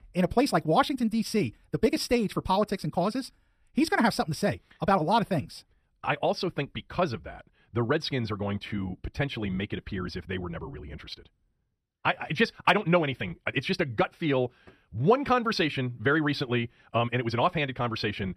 in a place like washington d c the biggest stage for politics and causes he's going to have something to say about a lot of things. i also think because of that the redskins are going to potentially make it appear as if they were never really interested i, I just i don't know anything it's just a gut feel one conversation very recently. Um, and it was an offhanded conversation